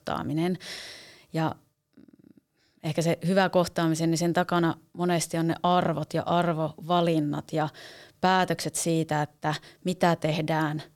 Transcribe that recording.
ja ehkä se hyvä kohtaamisen, niin sen takana monesti on ne arvot ja arvovalinnat ja päätökset siitä, että mitä tehdään,